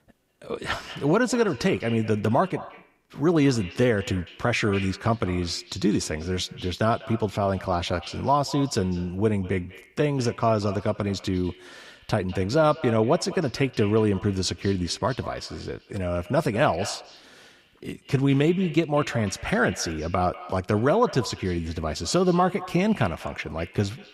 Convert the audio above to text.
what is it going to take i mean the, the market really isn't there to pressure these companies to do these things there's there's not people filing class actions and lawsuits and winning big things that cause other companies to tighten things up you know what's it going to take to really improve the security of these smart devices you know if nothing else could we maybe get more transparency about like the relative security of these devices, so the market can kind of function? Like, because